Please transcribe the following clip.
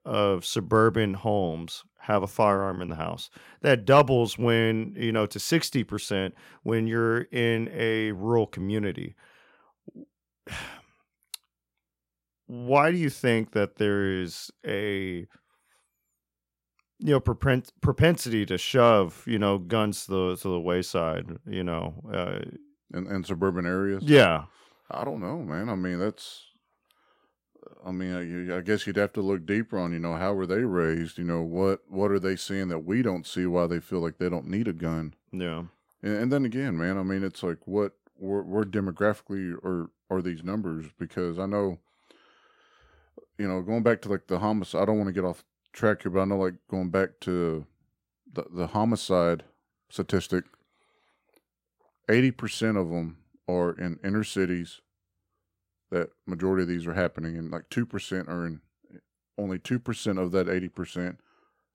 of suburban homes have a firearm in the house. That doubles when you know to sixty percent when you're in a rural community. Why do you think that there is a you know, propen- propensity to shove. You know, guns to the, to the wayside. You know, uh, and and suburban areas. Yeah, I don't know, man. I mean, that's. I mean, I, I guess you'd have to look deeper on. You know, how were they raised? You know, what what are they seeing that we don't see? Why they feel like they don't need a gun? Yeah. And, and then again, man. I mean, it's like what we're demographically or are, are these numbers? Because I know. You know, going back to like the homicide, I don't want to get off. Track you, but I know, like going back to the the homicide statistic, eighty percent of them are in inner cities. That majority of these are happening, and like two percent are in only two percent of that eighty percent,